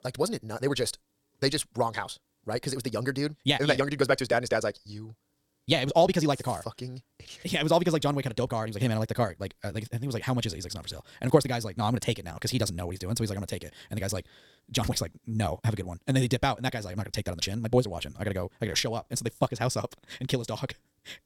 Like, wasn't it not? They were just, they just wrong house, right? Because it was the younger dude. Yeah. And then yeah. that younger dude goes back to his dad, and his dad's like, you. Yeah, it was all because he liked the car. Fucking idiot. Yeah, it was all because, like, John Wick had a dope car, and he was like, hey, man, I like the car. Like, uh, I like, think he was like, how much is it? He's like, it's not for sale. And of course, the guy's like, no, I'm going to take it now because he doesn't know what he's doing. So he's like, I'm going to take it. And the guy's like, John Wick's like, no, have a good one, and then they dip out, and that guy's like, I'm not gonna take that on the chin. My boys are watching. I gotta go. I gotta go show up, and so they fuck his house up, and kill his dog,